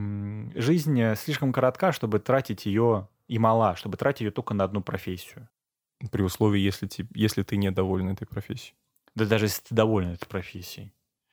жизнь слишком коротка, чтобы тратить ее и мала, чтобы тратить ее только на одну профессию. При условии, если, если, ты, если ты недоволен этой профессией. Да, даже если ты доволен этой профессией.